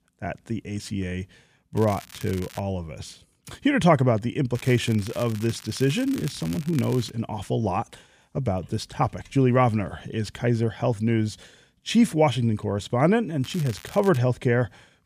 that the ACA brought to all of us? Here to talk about the implications of this decision is someone who knows an awful lot about this topic. Julie Rovner is Kaiser Health News Chief Washington Correspondent and she has covered healthcare